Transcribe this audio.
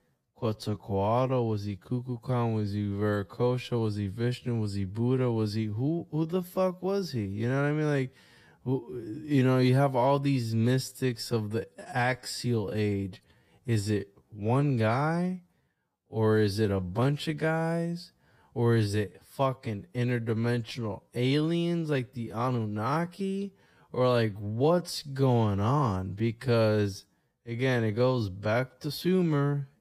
was he Kukulkan? Was he Viracocha? Was he Vishnu? Was he Buddha? Was he who? Who the fuck was he? You know what I mean? Like, who, you know, you have all these mystics of the axial age. Is it one guy, or is it a bunch of guys, or is it fucking interdimensional aliens like the Anunnaki? Or like, what's going on? Because again, it goes back to Sumer,